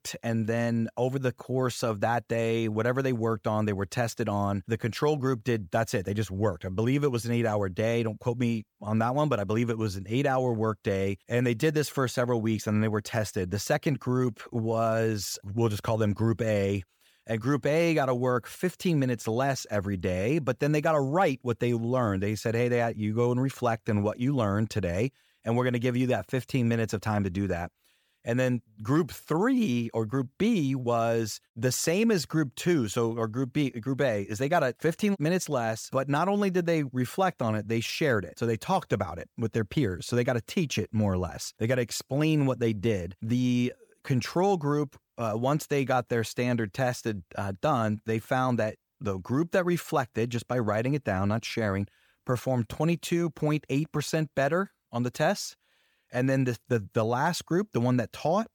And then over the course of that day, whatever they worked on, they were tested on. The control group did, that's it. They just worked. I believe it was an eight hour day. Don't quote me on that one, but I believe it was an eight hour work day. And they did this for several weeks and then they were tested. The second Group was we'll just call them Group A, and Group A got to work fifteen minutes less every day. But then they got to write what they learned. They said, "Hey, that you go and reflect on what you learned today, and we're going to give you that fifteen minutes of time to do that." And then Group three or Group B was the same as Group two, so or Group B Group A is they got a fifteen minutes less. But not only did they reflect on it, they shared it. So they talked about it with their peers. So they got to teach it more or less. They got to explain what they did. The control group uh, once they got their standard tested uh, done they found that the group that reflected just by writing it down not sharing performed 22.8% better on the tests and then the the, the last group the one that taught